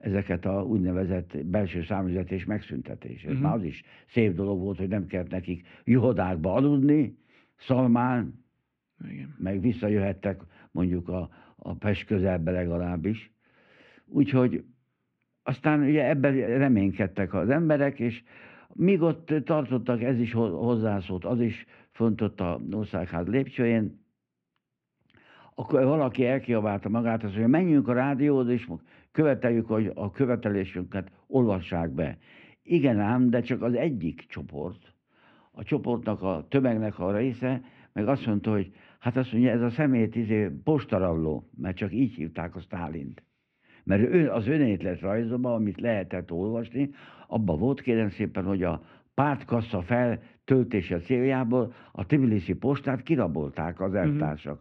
ezeket a úgynevezett belső számüzetés megszüntetését. Már az uh-huh. is szép dolog volt, hogy nem kellett nekik aludni, szalmán, Igen. meg visszajöhettek mondjuk a, a Pest közelbe legalábbis. Úgyhogy aztán ugye ebben reménykedtek az emberek, és Míg ott tartottak, ez is hozzászólt, az is fontott a Nószájkád lépcsőjén. Akkor valaki elkiabálta magát, hogy menjünk a rádióhoz, és követeljük, hogy a követelésünket olvassák be. Igen, ám, de csak az egyik csoport, a csoportnak a tömegnek a része, meg azt mondta, hogy hát azt mondja, ez a szemétízé postaralló, mert csak így hívták a Stálint. Mert az önétlet rajzomban, amit lehetett olvasni, abban volt, kérem szépen, hogy a pártkassa feltöltése céljából a Tbilisi postát kirabolták az eltársak.